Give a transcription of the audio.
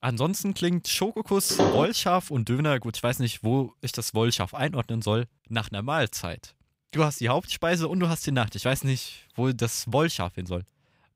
ansonsten klingt Schokokus Wollschaf und Döner gut. Ich weiß nicht, wo ich das Wollschaf einordnen soll nach einer Mahlzeit. Du hast die Hauptspeise und du hast die Nacht, ich weiß nicht, wo das Wollschaf hin soll.